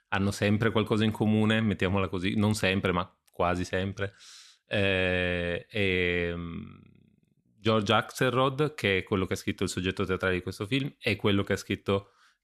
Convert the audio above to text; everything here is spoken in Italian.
hanno sempre qualcosa in comune, mettiamola così: non sempre, ma quasi sempre. Eh, e, George Axelrod, che è quello che ha scritto il soggetto teatrale di questo film, è quello che ha scritto